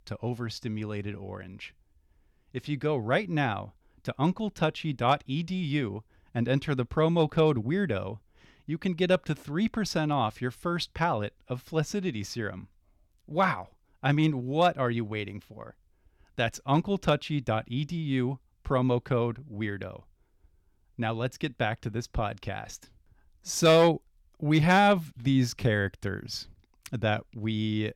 to overstimulated orange. If you go right now to uncletouchy.edu and enter the promo code WEIRDO, you can get up to 3% off your first palette of Flaccidity Serum. Wow, I mean, what are you waiting for? That's uncletouchy.edu, promo code weirdo. Now let's get back to this podcast. So we have these characters that we